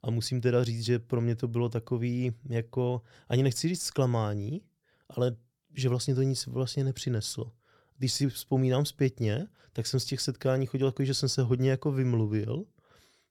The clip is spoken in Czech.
A musím teda říct, že pro mě to bylo takový jako, ani nechci říct zklamání, ale že vlastně to nic vlastně nepřineslo. Když si vzpomínám zpětně, tak jsem z těch setkání chodil jako, že jsem se hodně jako vymluvil.